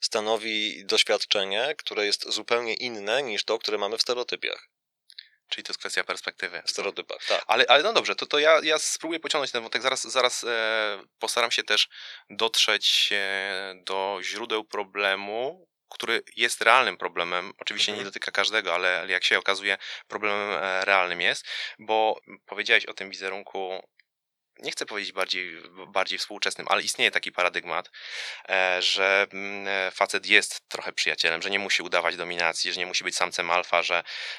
stanowi doświadczenie, które jest zupełnie inne niż to, które mamy w stereotypiach. Czyli to jest kwestia perspektywy. Zdrowy, tak. Ale, ale no dobrze, to, to ja, ja spróbuję pociągnąć ten wątek. Zaraz, zaraz e, postaram się też dotrzeć e, do źródeł problemu, który jest realnym problemem. Oczywiście mm-hmm. nie dotyka każdego, ale, ale jak się okazuje, problemem e, realnym jest, bo powiedziałeś o tym wizerunku. Nie chcę powiedzieć bardziej, bardziej współczesnym, ale istnieje taki paradygmat, że facet jest trochę przyjacielem, że nie musi udawać dominacji, że nie musi być samcem alfa, że,